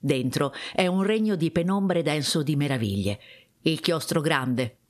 dentro è un regno di penombre denso di meraviglie: il chiostro grande,